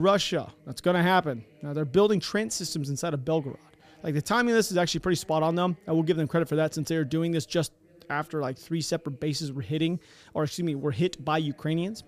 Russia. That's going to happen. Now they're building trench systems inside of Belgorod. Like the timing of this is actually pretty spot on. Them I will give them credit for that since they are doing this just after like three separate bases were hitting, or excuse me, were hit by Ukrainians.